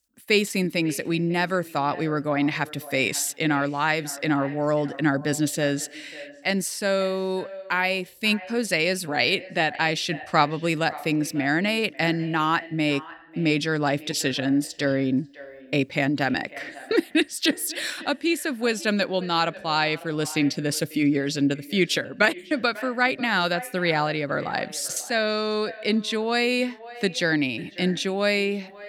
facing things that we never thought we were going to have to face in our lives, in our world, in our businesses. And so I think Jose is right that I should probably let things marinate and not make major life decisions during a pandemic it's just a piece of wisdom that will not apply if we're listening to this a few years into the future but but for right now that's the reality of our lives so enjoy the journey enjoy